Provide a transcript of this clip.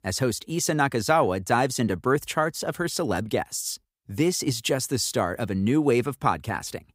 as host Isa Nakazawa dives into birth charts of her celeb guests. This is just the start of a new wave of podcasting.